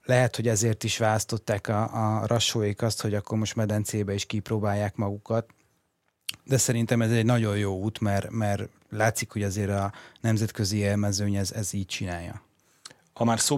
lehet, hogy ezért is választották a, a azt, hogy akkor most medencébe is kipróbálják magukat. De szerintem ez egy nagyon jó út, mert, mert látszik, hogy azért a nemzetközi elmezőny ez, ez így csinálja. Ha már